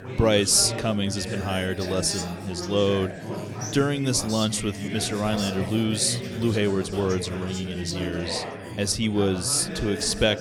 Bryce Cummings has been hired to lessen his load. During this lunch with Mr. Lou's Lou Hayward's words are ringing in his ears as he was to